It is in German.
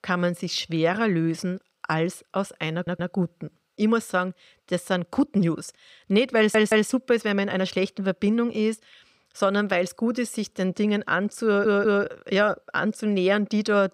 kann man sich schwerer lösen als aus einer guten. Immer sagen, das sind Good News. Nicht, weil es super ist, wenn man in einer schlechten Verbindung ist, sondern weil es gut ist, sich den Dingen anzu, ja, anzunähern, die da